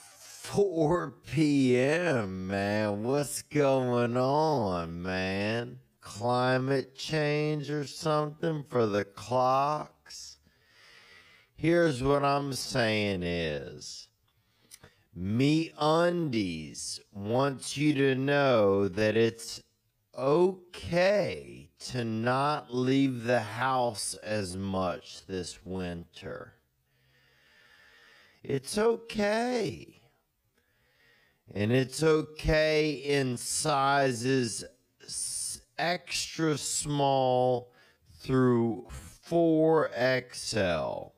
4 PM, man. What's going on, man? Climate change or something for the clocks? Here's what I'm saying is Me Undies wants you to know that it's okay to not leave the house as much this winter. It's okay. And it's okay in sizes extra small through 4XL.